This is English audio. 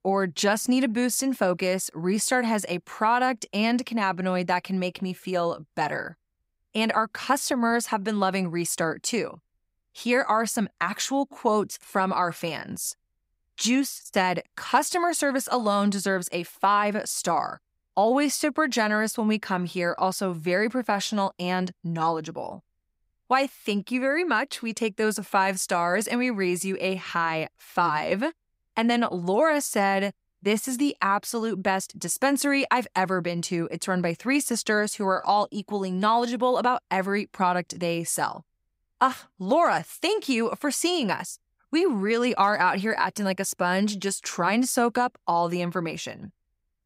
or just need a boost in focus, Restart has a product and cannabinoid that can make me feel better. And our customers have been loving Restart too. Here are some actual quotes from our fans Juice said, Customer service alone deserves a five star. Always super generous when we come here, also very professional and knowledgeable. Why, thank you very much. We take those five stars and we raise you a high five. And then Laura said, This is the absolute best dispensary I've ever been to. It's run by three sisters who are all equally knowledgeable about every product they sell. Ah, uh, Laura, thank you for seeing us. We really are out here acting like a sponge, just trying to soak up all the information.